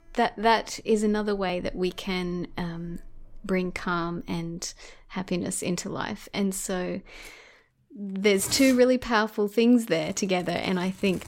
that that is another way that we can um, bring calm and happiness into life and so there's two really powerful things there together and i think